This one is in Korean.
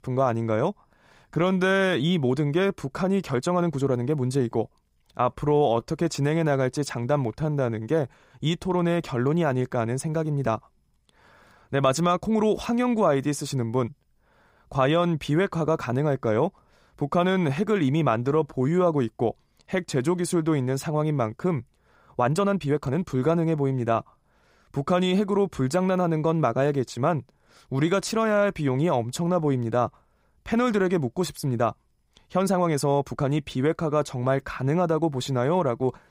거 아닌가요? 그런데 이 모든 게 북한이 결정하는 구조라는 게 문제이고 앞으로 어떻게 진행해 나갈지 장담 못 한다는 게이 토론의 결론이 아닐까 하는 생각입니다. 네, 마지막 콩으로 황영구 아이디 쓰시는 분. 과연 비핵화가 가능할까요? 북한은 핵을 이미 만들어 보유하고 있고 핵 제조 기술도 있는 상황인 만큼 완전한 비핵화는 불가능해 보입니다. 북한이 핵으로 불장난하는 건 막아야겠지만 우리가 치러야 할 비용이 엄청나 보입니다. 패널들에게 묻고 싶습니다. 현 상황에서 북한이 비핵화가 정말 가능하다고 보시나요? 라고